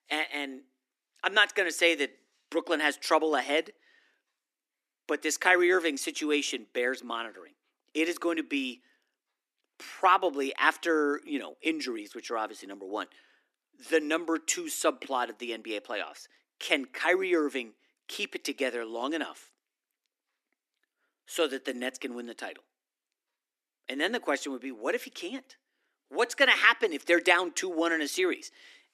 And, and I'm not going to say that Brooklyn has trouble ahead, but this Kyrie Irving situation bears monitoring. It is going to be probably after, you know, injuries, which are obviously number one the number two subplot of the NBA playoffs. Can Kyrie Irving keep it together long enough so that the Nets can win the title? And then the question would be, what if he can't? What's going to happen if they're down 2-1 in a series?